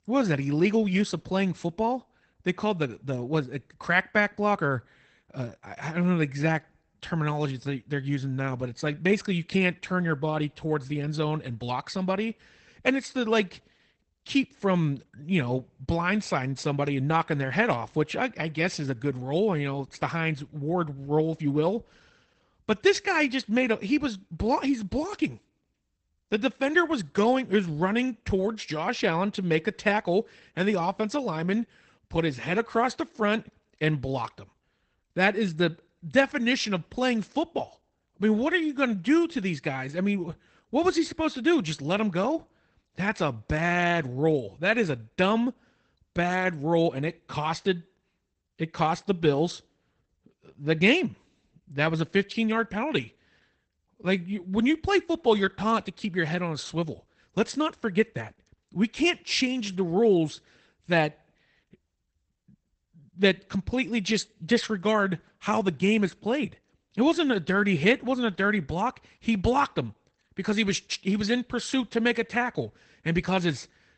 was that illegal use of playing football? They called the the was a crackback blocker. Uh, I don't know the exact terminology they're using now, but it's like basically you can't turn your body towards the end zone and block somebody. And it's to like, keep from, you know, blindsiding somebody and knocking their head off, which I, I guess is a good role. You know, it's the Heinz Ward role, if you will. But this guy just made a – he was blo- – he's blocking. The defender was going – is running towards Josh Allen to make a tackle, and the offensive lineman put his head across the front and blocked him. That is the definition of playing football. I mean, what are you going to do to these guys? I mean, what was he supposed to do? Just let them go? That's a bad role. That is a dumb, bad role. And it costed, it cost the Bills the game. That was a 15-yard penalty. Like, when you play football, you're taught to keep your head on a swivel. Let's not forget that. We can't change the rules that, that completely just disregard how the game is played. It wasn't a dirty hit, wasn't a dirty block. He blocked him because he was he was in pursuit to make a tackle. And because his